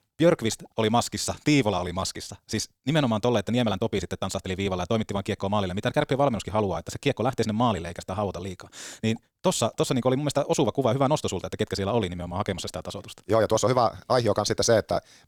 Björkqvist oli maskissa, Tiivola oli maskissa, siis nimenomaan tolle, että Niemelän topi sitten tanssahteli viivalla ja toimitti vaan kiekkoa maalille, mitä kärppien valmennuskin haluaa, että se kiekko lähtee sinne maalille eikä sitä hauta liikaa, niin Tuossa tossa, tossa niin oli mun mielestä osuva kuva ja hyvä nosto sulta, että ketkä siellä oli nimenomaan hakemassa sitä tasoitusta. Joo, ja tuossa on hyvä aihe sitten se, että